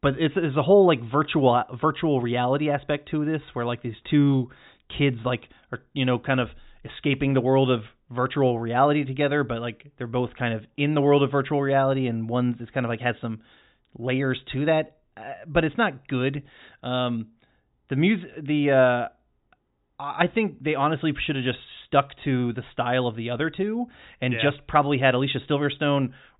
but it's, it's a whole like virtual virtual reality aspect to this where like these two kids like are you know kind of escaping the world of virtual reality together but like they're both kind of in the world of virtual reality and one's it's kind of like has some layers to that uh, but it's not good um the music, the, uh, I think they honestly should have just stuck to the style of the other two and yeah. just probably had Alicia Silverstone